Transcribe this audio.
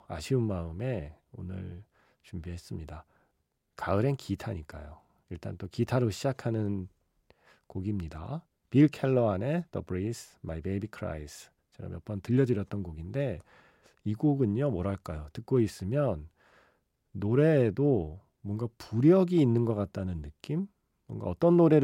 아쉬운 마음에 오늘 준비했습니다. 가을엔 기타니까요. 일단 또 기타로 시작하는 곡입니다. 빌 켈러안의 The Breeze, My Baby Cries 제가 몇번 들려 드렸던 곡인데 이 곡은요. 뭐랄까요? 듣고 있으면 노래에도 뭔가 부력이 있는 것 같다는 느낌? 뭔가 어떤